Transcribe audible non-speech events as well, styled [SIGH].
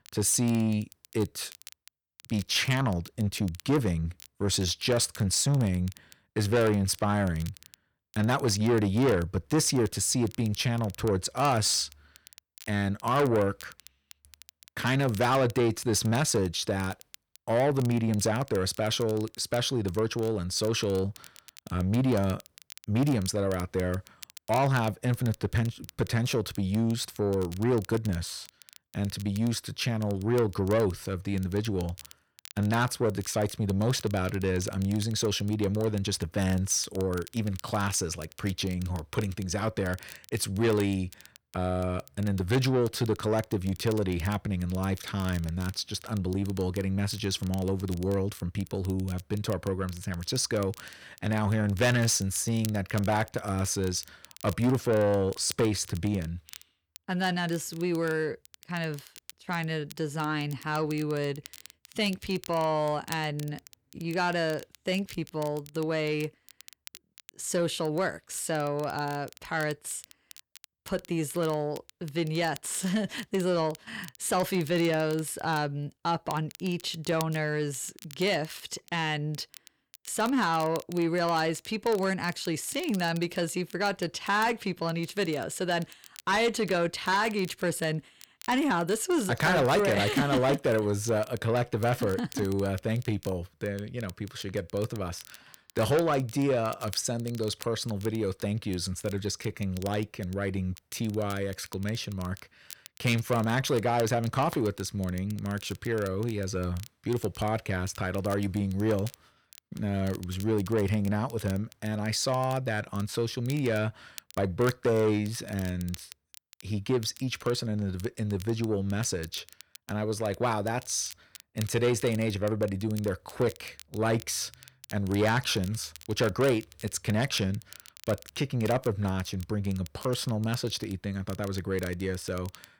to see it be channeled into giving versus just consuming is very inspiring and that was year to year but this year to see it being channeled towards us and our work kind of validates this message that all the mediums out there especially, especially the virtual and social uh, media mediums that are out there all have infinite depend- potential to be used for real goodness and to be used to channel real growth of the individual and that's what excites me the most about it. Is I'm using social media more than just events or even classes, like preaching or putting things out there. It's really uh, an individual to the collective utility happening in lifetime, and that's just unbelievable. Getting messages from all over the world from people who have been to our programs in San Francisco, and now here in Venice, and seeing that come back to us is a beautiful space to be in. And then as we were kind of trying to design how we would thank people and you gotta thank people the way social works so uh parrots put these little vignettes [LAUGHS] these little selfie videos um, up on each donor's gift and somehow we realized people weren't actually seeing them because he forgot to tag people in each video so then i had to go tag each person Anyhow, this was. I kind of like it. I kind of like that it was a collective effort to uh, thank people. Then, you know, people should get both of us. The whole idea of sending those personal video thank yous instead of just kicking like and writing ty exclamation mark came from actually a guy I was having coffee with this morning, Mark Shapiro. He has a beautiful podcast titled "Are You Being Real." Uh, it was really great hanging out with him, and I saw that on social media by birthdays and. He gives each person an individual message. And I was like, wow, that's in today's day and age of everybody doing their quick likes and reactions, which are great. It's connection, but kicking it up a notch and bringing a personal message to each thing, I thought that was a great idea. So